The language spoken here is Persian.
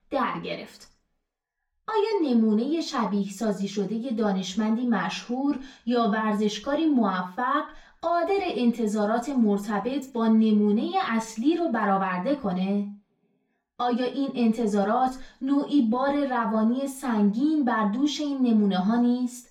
در گرفت آیا نمونه شبیه سازی شده ی دانشمندی مشهور یا ورزشکاری موفق قادر انتظارات مرتبط با نمونه اصلی رو برآورده کنه؟ آیا این انتظارات نوعی بار روانی سنگین بر دوش این نمونه ها نیست؟